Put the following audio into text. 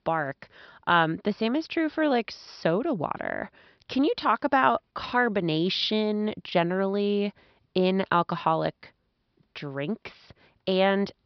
bark. Um, the same is true for like soda water. Can you talk about carbonation generally in alcoholic drinks and